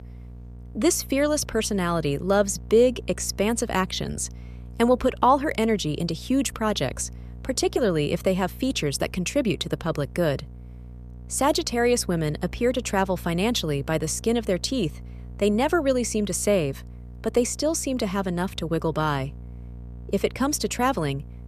This fearless personality loves big, expansive actions and will put all her energy into huge projects, particularly if they have features that contribute to the public good. Sagittarius women appear to travel financially by the skin of their teeth, they never really seem to save, but they still seem to have enough to wiggle by. If it comes to traveling,